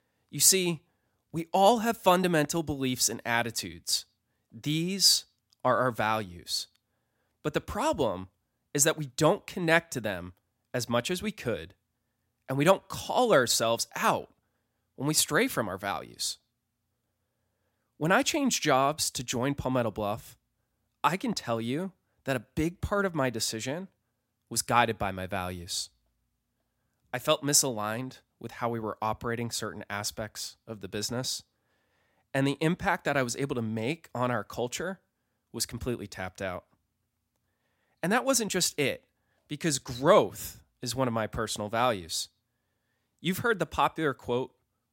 you see we all have fundamental beliefs and attitudes. These are our values. But the problem is that we don't connect to them as much as we could, and we don't call ourselves out when we stray from our values. When I changed jobs to join Palmetto Bluff, I can tell you that a big part of my decision was guided by my values. I felt misaligned. With how we were operating certain aspects of the business. And the impact that I was able to make on our culture was completely tapped out. And that wasn't just it, because growth is one of my personal values. You've heard the popular quote